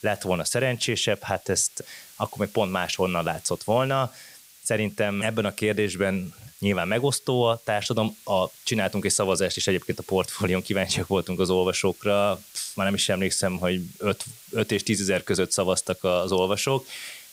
lett volna szerencsésebb, hát ezt akkor még pont máshonnan látszott volna. Szerintem ebben a kérdésben nyilván megosztó a társadalom. A, csináltunk egy szavazást, is, egyébként a portfólión kíváncsiak voltunk az olvasókra. már nem is emlékszem, hogy 5, 5 és 10 ezer között szavaztak az olvasók